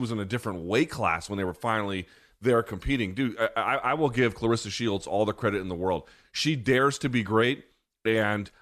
was in a different weight class when they were finally there competing. Dude, I, I, I will give Clarissa Shields all the credit in the world. She dares to be great, and